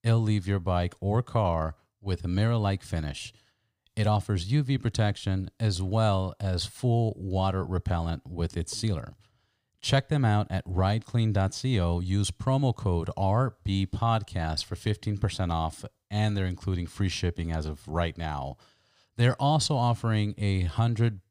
It'll leave your bike or car with a mirror like finish. It offers UV protection as well as full water repellent with its sealer. Check them out at rideclean.co. Use promo code RBPodcast for 15% off. And they're including free shipping as of right now. They're also offering a